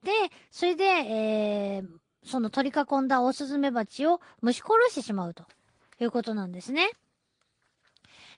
てそれで、えー、その取り囲んだオオスズメバチを蒸し殺してしまうということなんですね。